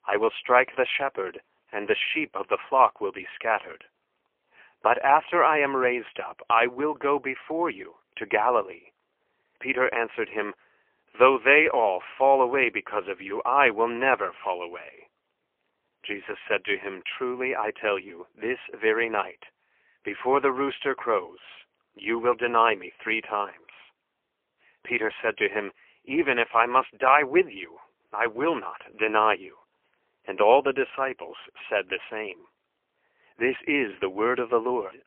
I will strike the shepherd, and the sheep of the flock will be scattered. But after I am raised up, I will go before you to Galilee. Peter answered him, Though they all fall away because of you, I will never fall away. Jesus said to him, Truly I tell you, this very night, before the rooster crows, you will deny me three times. Peter said to him, Even if I must die with you, I will not deny you. And all the disciples said the same. This is the word of the Lord.